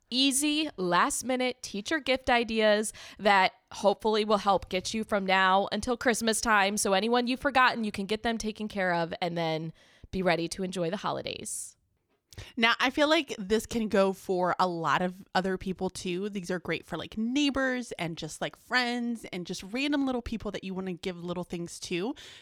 easy, last minute teacher gift ideas that hopefully will help get you from now until Christmas time. So, anyone you've forgotten, you can get them taken care of and then. Be ready to enjoy the holidays. Now, I feel like this can go for a lot of other people too. These are great for like neighbors and just like friends and just random little people that you want to give little things to.